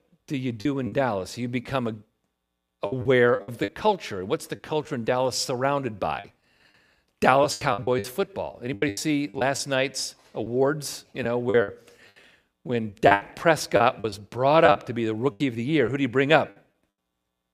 do you do in Dallas? You become a, aware of the culture. What's the culture in Dallas surrounded by? Dallas Cowboys football. Anybody see last night's awards? You know where, when Dak Prescott was brought up to be the rookie of the year. Who do you bring up?